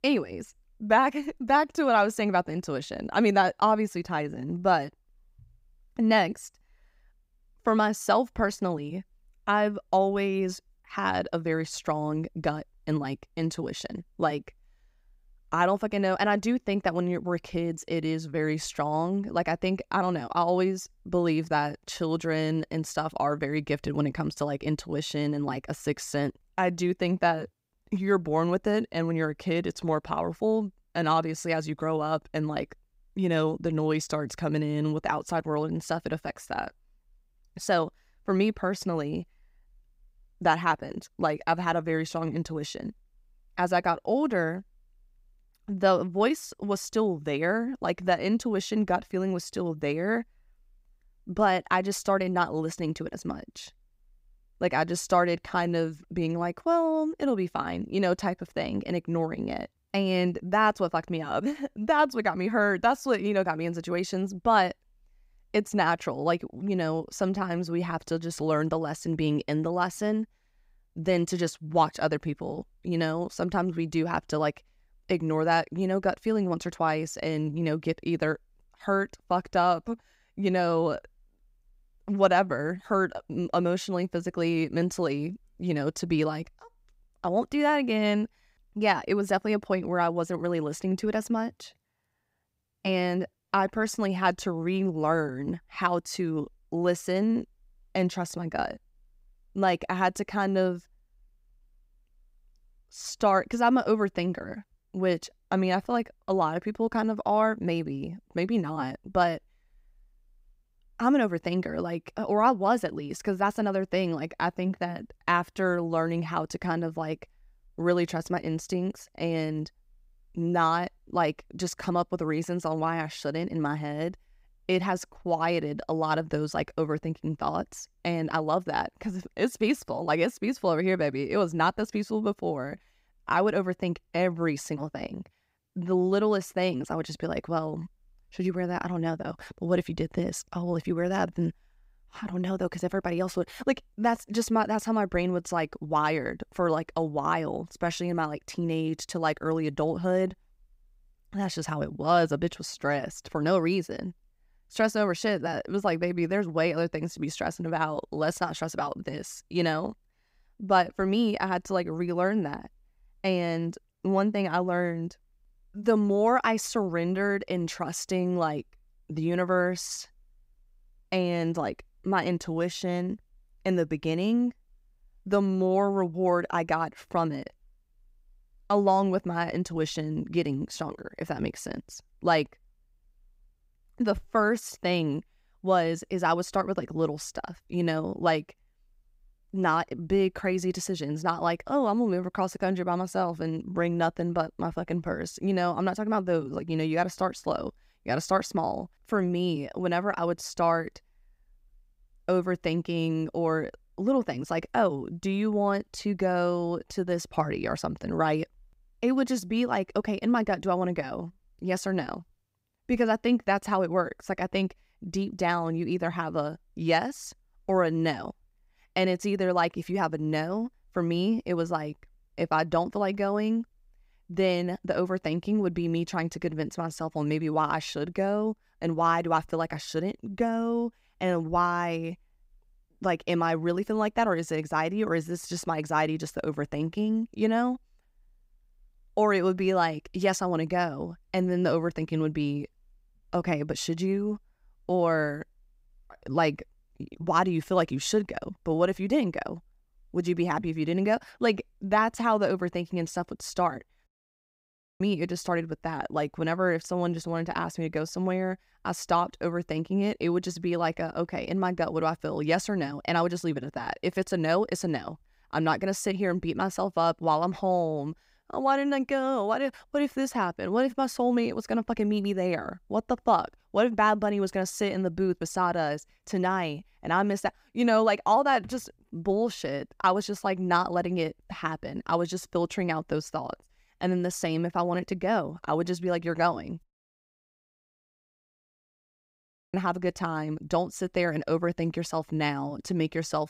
anyways back back to what i was saying about the intuition i mean that obviously ties in but next for myself personally i've always had a very strong gut and like intuition. Like I don't fucking know, and I do think that when you were kids, it is very strong. Like I think I don't know. I always believe that children and stuff are very gifted when it comes to like intuition and like a sixth sense. I do think that you're born with it, and when you're a kid, it's more powerful. And obviously, as you grow up and like you know, the noise starts coming in with the outside world and stuff. It affects that. So for me personally. That happened. Like, I've had a very strong intuition. As I got older, the voice was still there. Like, the intuition, gut feeling was still there, but I just started not listening to it as much. Like, I just started kind of being like, well, it'll be fine, you know, type of thing and ignoring it. And that's what fucked me up. that's what got me hurt. That's what, you know, got me in situations. But it's natural. Like, you know, sometimes we have to just learn the lesson being in the lesson than to just watch other people. You know, sometimes we do have to like ignore that, you know, gut feeling once or twice and, you know, get either hurt, fucked up, you know, whatever, hurt emotionally, physically, mentally, you know, to be like, oh, I won't do that again. Yeah, it was definitely a point where I wasn't really listening to it as much. And, I personally had to relearn how to listen and trust my gut. Like, I had to kind of start because I'm an overthinker, which I mean, I feel like a lot of people kind of are, maybe, maybe not, but I'm an overthinker, like, or I was at least, because that's another thing. Like, I think that after learning how to kind of like really trust my instincts and Not like just come up with reasons on why I shouldn't in my head, it has quieted a lot of those like overthinking thoughts. And I love that because it's peaceful. Like it's peaceful over here, baby. It was not this peaceful before. I would overthink every single thing. The littlest things, I would just be like, well, should you wear that? I don't know though. But what if you did this? Oh, well, if you wear that, then. I don't know though, because everybody else would. Like, that's just my, that's how my brain was like wired for like a while, especially in my like teenage to like early adulthood. That's just how it was. A bitch was stressed for no reason. Stressing over shit that it was like, baby, there's way other things to be stressing about. Let's not stress about this, you know? But for me, I had to like relearn that. And one thing I learned the more I surrendered in trusting like the universe and like, my intuition in the beginning the more reward i got from it along with my intuition getting stronger if that makes sense like the first thing was is i would start with like little stuff you know like not big crazy decisions not like oh i'm gonna move across the country by myself and bring nothing but my fucking purse you know i'm not talking about those like you know you gotta start slow you gotta start small for me whenever i would start Overthinking or little things like, oh, do you want to go to this party or something, right? It would just be like, okay, in my gut, do I want to go? Yes or no? Because I think that's how it works. Like, I think deep down, you either have a yes or a no. And it's either like if you have a no, for me, it was like, if I don't feel like going, then the overthinking would be me trying to convince myself on maybe why I should go and why do I feel like I shouldn't go. And why, like, am I really feeling like that? Or is it anxiety? Or is this just my anxiety, just the overthinking, you know? Or it would be like, yes, I wanna go. And then the overthinking would be, okay, but should you? Or like, why do you feel like you should go? But what if you didn't go? Would you be happy if you didn't go? Like, that's how the overthinking and stuff would start. me, it just started with that. Like, whenever if someone just wanted to ask me to go somewhere, I stopped overthinking it. It would just be like, a, okay, in my gut, what do I feel? Yes or no? And I would just leave it at that. If it's a no, it's a no. I'm not going to sit here and beat myself up while I'm home. Oh, why didn't I go? What if, what if this happened? What if my soulmate was going to fucking meet me there? What the fuck? What if Bad Bunny was going to sit in the booth beside us tonight and I missed that? You know, like all that just bullshit. I was just like not letting it happen. I was just filtering out those thoughts and then the same if i wanted to go i would just be like you're going going to have a good time don't sit there and overthink yourself now to make